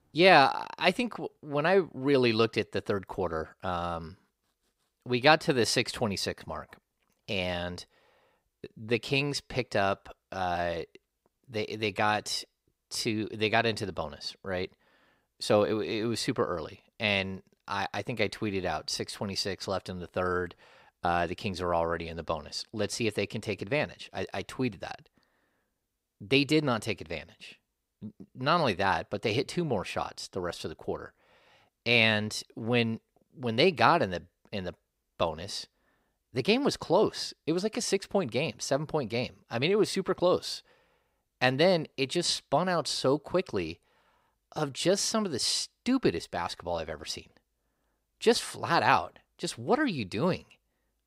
yeah I think when I really looked at the third quarter um, we got to the 626 mark and the Kings picked up uh, they they got to they got into the bonus right so it, it was super early. And I, I think I tweeted out 6:26 left in the third. Uh, the Kings are already in the bonus. Let's see if they can take advantage. I, I tweeted that. They did not take advantage. Not only that, but they hit two more shots the rest of the quarter. And when when they got in the in the bonus, the game was close. It was like a six point game, seven point game. I mean, it was super close. And then it just spun out so quickly of just some of the. St- Stupidest basketball I've ever seen. Just flat out. Just what are you doing?